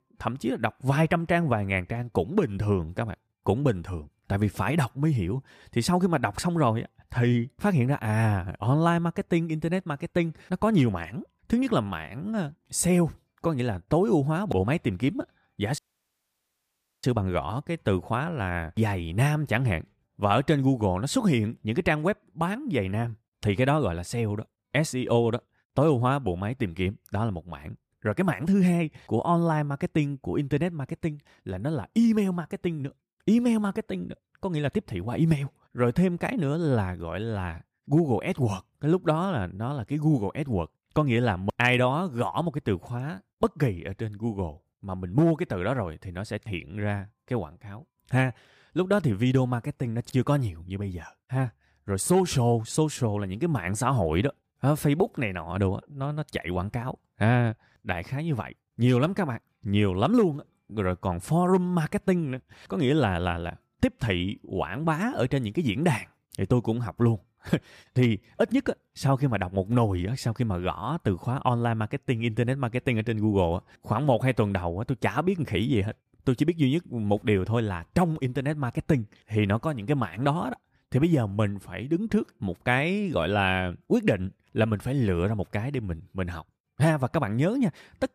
thậm chí là đọc vài trăm trang, vài ngàn trang cũng bình thường các bạn, cũng bình thường. Tại vì phải đọc mới hiểu. Thì sau khi mà đọc xong rồi thì phát hiện ra à, online marketing, internet marketing nó có nhiều mảng. Thứ nhất là mảng sale, có nghĩa là tối ưu hóa bộ máy tìm kiếm. Giả sử bằng gõ cái từ khóa là giày nam chẳng hạn. Và ở trên Google nó xuất hiện những cái trang web bán giày nam. Thì cái đó gọi là SEO đó, SEO đó, tối ưu hóa bộ máy tìm kiếm, đó là một mảng. Rồi cái mảng thứ hai của online marketing, của internet marketing là nó là email marketing nữa. Email marketing nữa. có nghĩa là tiếp thị qua email. Rồi thêm cái nữa là gọi là Google AdWords. Cái lúc đó là nó là cái Google AdWords, có nghĩa là ai đó gõ một cái từ khóa bất kỳ ở trên Google mà mình mua cái từ đó rồi thì nó sẽ hiện ra cái quảng cáo. ha Lúc đó thì video marketing nó chưa có nhiều như bây giờ. ha rồi social social là những cái mạng xã hội đó facebook này nọ đâu nó nó chạy quảng cáo à, đại khái như vậy nhiều lắm các bạn nhiều lắm luôn đó. rồi còn forum marketing đó, có nghĩa là là là, là tiếp thị quảng bá ở trên những cái diễn đàn thì tôi cũng học luôn thì ít nhất đó, sau khi mà đọc một nồi đó, sau khi mà gõ từ khóa online marketing internet marketing ở trên google đó, khoảng một hai tuần đầu đó, tôi chả biết một khỉ gì hết tôi chỉ biết duy nhất một điều thôi là trong internet marketing thì nó có những cái mạng đó, đó. Thì bây giờ mình phải đứng trước một cái gọi là quyết định là mình phải lựa ra một cái để mình mình học. ha Và các bạn nhớ nha, tất